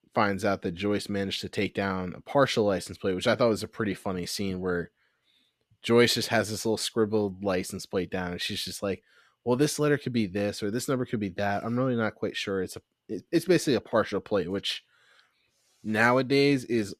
finds out that Joyce managed to take down a partial license plate, which I thought was a pretty funny scene where Joyce just has this little scribbled license plate down and she's just like, Well, this letter could be this or this number could be that. I'm really not quite sure. It's a it's basically a partial plate which nowadays is